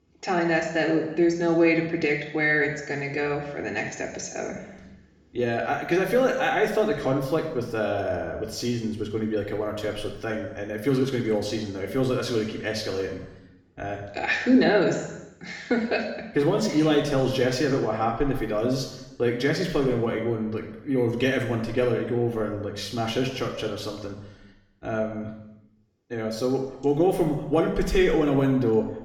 telling us that there's no way to predict where it's going to go for the next episode yeah because I, I feel like I, I thought the conflict with uh with seasons was going to be like a one or two episode thing and it feels like it's going to be all season now. it feels like this is going to keep escalating uh, uh, who knows because once eli tells jesse about what happened if he does like jesse's probably going to want to go and like you know get everyone together to go over and like smash his church in or something um yeah you know, so we'll, we'll go from one potato in a window